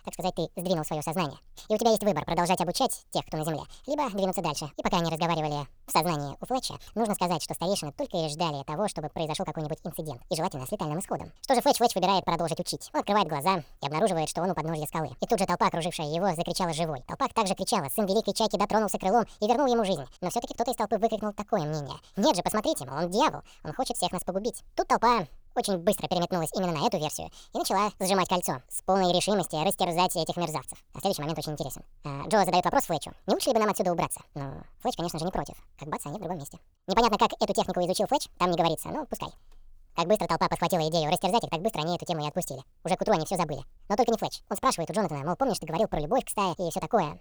так сказать, ты сдвинул свое сознание. И у тебя есть выбор продолжать обучать тех, кто на земле, либо двинуться дальше. И пока они разговаривали в сознании у Флетча, нужно сказать, что старейшины только и ждали того, чтобы произошел какой-нибудь инцидент, и желательно с летальным исходом. Что же Флетч? Флетч выбирает продолжить учить. Он открывает глаза, и обнаруживает, что он у подножья скалы. И тут же толпа, окружившая его, закричала «Живой!». Толпа также кричала «Сын великой чайки дотронулся крылом и вернул ему жизнь!». Но все-таки кто-то из толпы выкрикнул такое мнение. «Нет же, посмотрите, мол, он дьявол! Он хочет всех нас погубить!». Тут толпа очень быстро переметнулась именно на эту версию и начала сжимать кольцо с полной решимости растерзать этих мерзавцев. А следующий момент очень интересен. А, Джо задает вопрос Флетчу. Не лучше ли бы нам отсюда убраться? Но ну, Флетч, конечно же, не против. Как бац, они в другом месте. Непонятно, как эту технику изучил Флетч, там не говорится, но ну, пускай. Как быстро толпа подхватила идею растерзать их, так быстро они эту тему и отпустили. Уже к утру они все забыли. Но только не Флетч. Он спрашивает у Джонатана, мол, помнишь, ты говорил про любовь к стае и все такое.